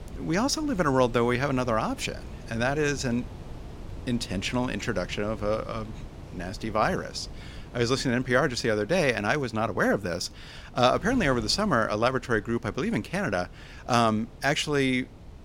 We also live in a world, though, we have another option, and that is an Intentional introduction of a, a nasty virus. I was listening to NPR just the other day and I was not aware of this. Uh, apparently, over the summer, a laboratory group, I believe in Canada, um, actually